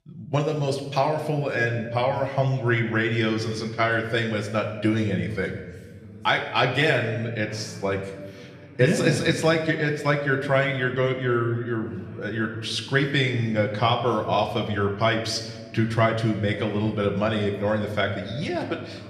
one of the most powerful and power hungry radios of this entire thing when it's not doing anything? I, again, it's like, it's, yeah. it's, it's, like you're, it's like you're trying you're go, you're, you're, you're scraping copper off of your pipes to try to make a little bit of money ignoring the fact that yeah but